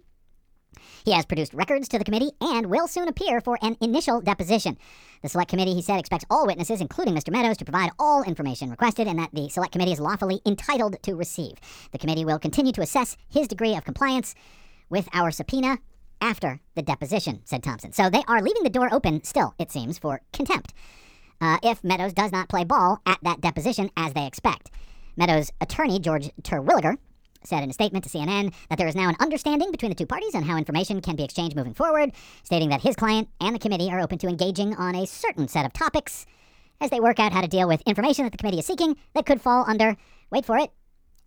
He has produced records to the committee and will soon appear for an initial deposition. The select committee, he said, expects all witnesses, including Mr. Meadows, to provide all information requested and that the select committee is lawfully entitled to receive. The committee will continue to assess his degree of compliance with our subpoena after the deposition, said Thompson. So they are leaving the door open, still, it seems, for contempt. Uh, if Meadows does not play ball at that deposition as they expect, Meadows attorney George Terwilliger said in a statement to CNN that there is now an understanding between the two parties on how information can be exchanged moving forward, stating that his client and the committee are open to engaging on a certain set of topics as they work out how to deal with information that the committee is seeking that could fall under, wait for it.